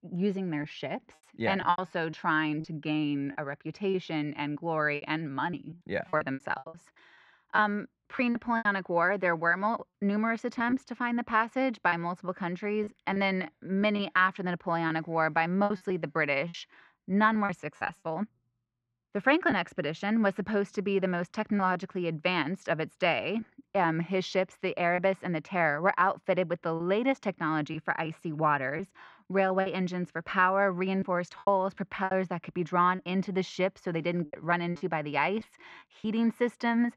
using their ships yeah. and also trying to gain a reputation and glory and money yeah. for themselves. Um Pre Napoleonic War, there were mo- numerous attempts to find the passage by multiple countries, and then many after the Napoleonic War by mostly the British. None were successful. The Franklin Expedition was supposed to be the most technologically advanced of its day. Um, his ships, the Erebus and the Terror, were outfitted with the latest technology for icy waters. Railway engines for power, reinforced holes, propellers that could be drawn into the ship so they didn't get run into by the ice. Heating systems,